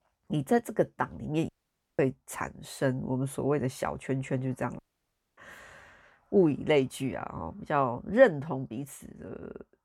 你在这个党里面，会产生我们所谓的小圈圈，就这样。物以类聚啊，哦，比较认同彼此的